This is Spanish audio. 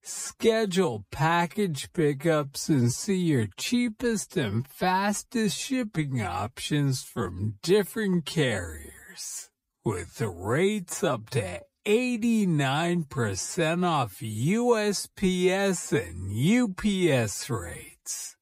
Schedule package pickups and see your cheapest and fastest shipping options from different carriers. With rates up to 89% off USPS and UPS rates.